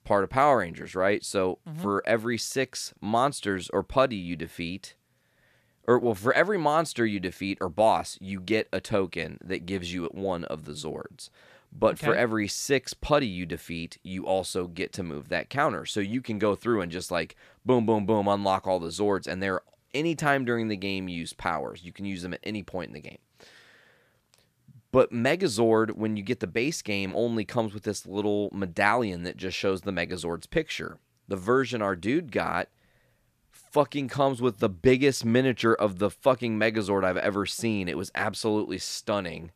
part of Power Rangers, right? So mm-hmm. for every six monsters or putty you defeat, or well, for every monster you defeat or boss, you get a token that gives you one of the Zords. But okay. for every six putty you defeat, you also get to move that counter. So you can go through and just like boom, boom, boom, unlock all the Zords. And they're anytime during the game, use powers. You can use them at any point in the game. But Megazord, when you get the base game, only comes with this little medallion that just shows the Megazord's picture. The version our dude got fucking comes with the biggest miniature of the fucking Megazord I've ever seen. It was absolutely stunning.